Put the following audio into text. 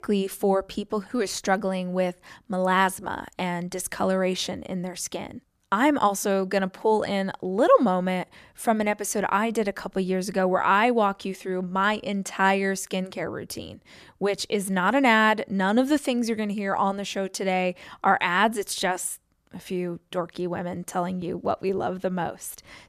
for people who are struggling with melasma and discoloration in their skin. I'm also gonna pull in a little moment from an episode I did a couple years ago where I walk you through my entire skincare routine, which is not an ad. None of the things you're gonna hear on the show today are ads. It's just a few dorky women telling you what we love the most.